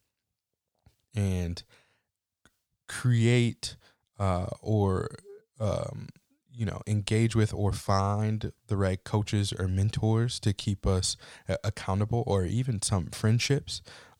and create, uh, or, um, you know, engage with or find the right coaches or mentors to keep us accountable, or even some friendships